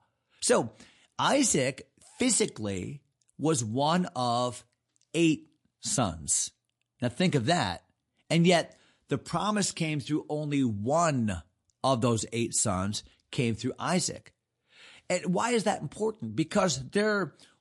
So Isaac physically was one of eight sons. Now think of that. And yet the promise came through only one. Of those eight sons came through Isaac. And why is that important? Because there